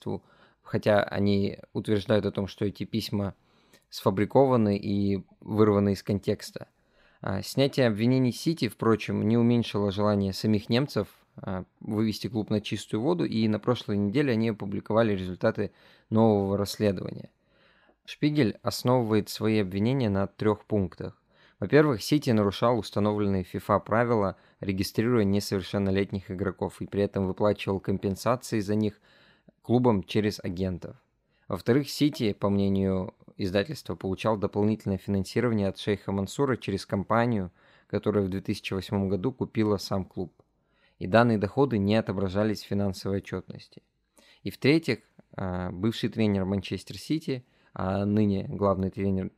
хотя они утверждают о том, что эти письма сфабрикованы и вырваны из контекста. Снятие обвинений Сити, впрочем, не уменьшило желание самих немцев вывести клуб на чистую воду, и на прошлой неделе они опубликовали результаты нового расследования. Шпигель основывает свои обвинения на трех пунктах. Во-первых, Сити нарушал установленные FIFA правила, регистрируя несовершеннолетних игроков, и при этом выплачивал компенсации за них клубам через агентов. Во-вторых, Сити, по мнению издательства, получал дополнительное финансирование от шейха Мансура через компанию, которая в 2008 году купила сам клуб. И данные доходы не отображались в финансовой отчетности. И в-третьих, бывший тренер Манчестер Сити – а ныне главный тренер,